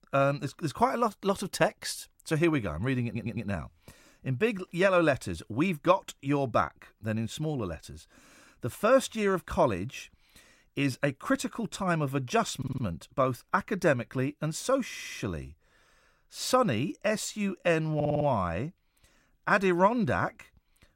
Um, there's, there's quite a lot, lot of text. So here we go. I'm reading it now. In big yellow letters, we've got your back. Then in smaller letters, the first year of college is a critical time of adjustment, both academically and socially. Sunny, SUNY Adirondack